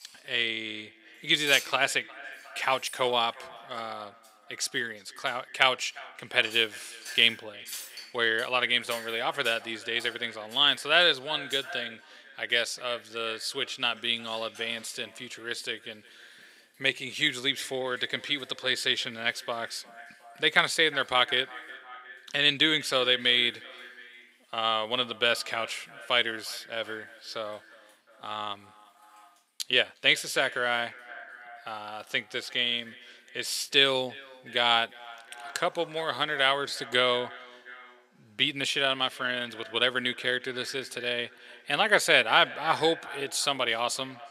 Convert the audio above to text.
a it gives you that classic couch co-op uh experience clou- couch competitive gameplay where a lot of games don't really offer that these days everything's online so that is one good thing i guess of the switch not being all advanced and futuristic and making huge leaps forward to compete with the PlayStation and Xbox they kind of stayed in their pocket and in doing so they made uh one of the best couch fighters ever so um yeah, thanks to Sakurai. Uh, I think this game is still got a couple more hundred hours to go beating the shit out of my friends with whatever new character this is today. And like I said, I, I hope it's somebody awesome.